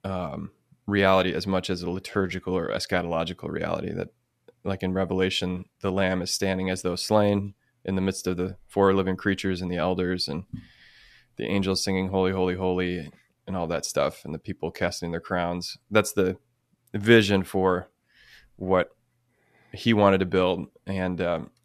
reality as much as a liturgical or eschatological reality. That, like in Revelation, the lamb is standing as though slain in the midst of the four living creatures and the elders and the angels singing, Holy, Holy, Holy. And all that stuff, and the people casting their crowns—that's the vision for what he wanted to build. And um,